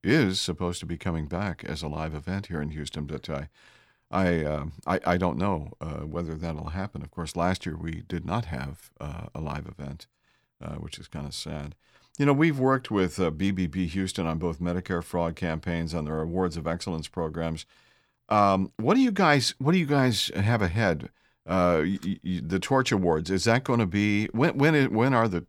is supposed to be coming back as a live event here in houston but i i uh, I, I don't know uh, whether that'll happen of course last year we did not have uh, a live event uh, which is kind of sad you know, we've worked with uh, BBB Houston on both Medicare fraud campaigns on their Awards of Excellence programs. Um, what do you guys What do you guys have ahead? Uh, y- y- the Torch Awards is that going to be? When, when, is, when are the,